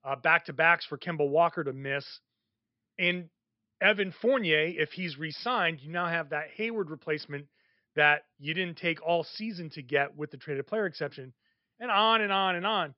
uh, back-to-backs for Kemba Walker to miss, and Evan Fournier, if he's re-signed, you now have that Hayward replacement that you didn't take all season to get with the traded player exception, and on and on and on.